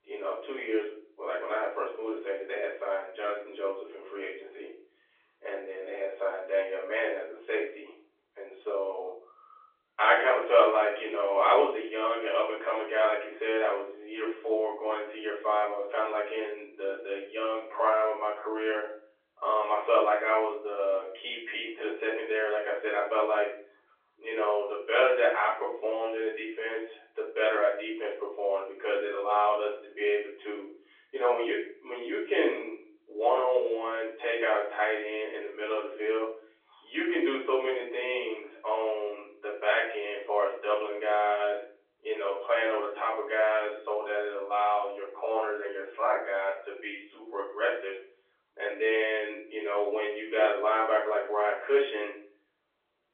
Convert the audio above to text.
you know 2 years well, like when I had first moved to say they had signed Jonathan Joseph in free agency and then they had signed Daniel Manning as a safety and so I kind of felt like you know I was the young and up and coming guy like you said I was year 4 going into year 5 I was kind of like in the the young prime of my career um, I felt like I was the key piece to the secondary like I said I felt like you know, the better that I performed in the defense, the better our defense performed because it allowed us to be able to, you know, when you when you can one on one take out a tight end in the middle of the field, you can do so many things on the back end, as far as doubling guys, you know, playing over the top of guys, so that it allows your corners and your slot guys to be super aggressive, and then you know when you got a linebacker like Brian Cushing.